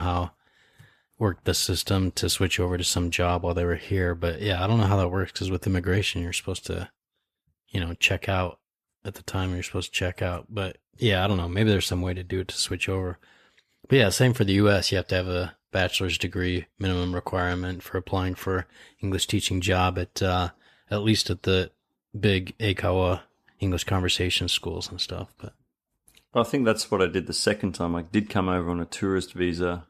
worked the system to switch over to some job while they were here. But yeah, I don't know how that works because with immigration, you're supposed to, you know, check out at the time you're supposed to check out. But yeah, I don't know. Maybe there's some way to do it to switch over. Yeah, same for the U.S. You have to have a bachelor's degree minimum requirement for applying for English teaching job at uh, at least at the big Eikawa English Conversation Schools and stuff. But I think that's what I did the second time. I did come over on a tourist visa,